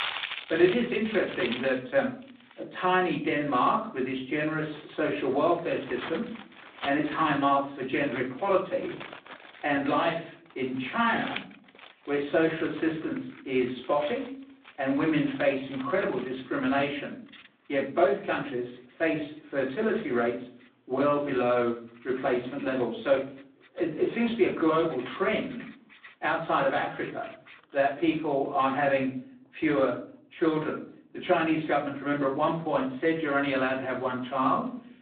But it is interesting that. Um, a tiny Denmark with its generous social welfare system and its high marks for gender equality, and life in China, where social assistance is spotty and women face incredible discrimination. Yet both countries face fertility rates well below replacement levels. So it, it seems to be a global trend outside of Africa that people are having fewer children. The Chinese government, remember, at one point said you're only allowed to have one child.